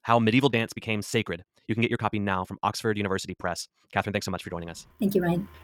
how medieval dance became sacred you can get your copy now from oxford university press catherine thanks so much for joining us thank you ryan